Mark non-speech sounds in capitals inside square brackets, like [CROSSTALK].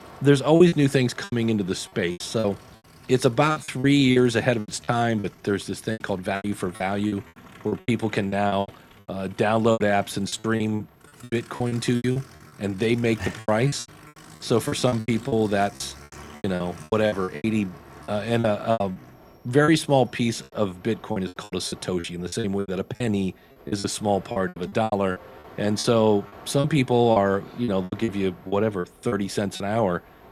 there's always new things coming into the space, so it's about three years ahead of its time but there's this thing called value for value where people can now uh, download apps and stream bitcoin to you and they make the price [LAUGHS] so for some people that's you know whatever 80 uh, and a, a very small piece of bitcoin is called a satoshi in the same way that a penny is a small part of a dollar and so some people are you know they'll give you whatever 30 cents an hour